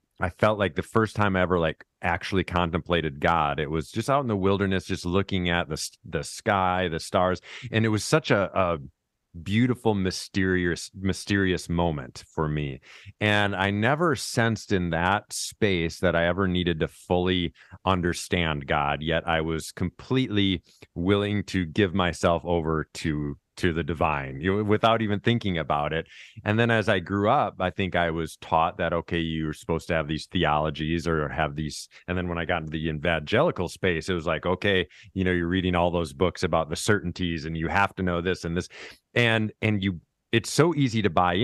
i felt like the first time i ever like actually contemplated god it was just out in the wilderness just looking at the, the sky the stars and it was such a, a beautiful mysterious mysterious moment for me and i never sensed in that space that i ever needed to fully understand god yet i was completely willing to give myself over to to the divine you know, without even thinking about it and then as i grew up i think i was taught that okay you're supposed to have these theologies or have these and then when i got into the evangelical space it was like okay you know you're reading all those books about the certainties and you have to know this and this and and you it's so easy to buy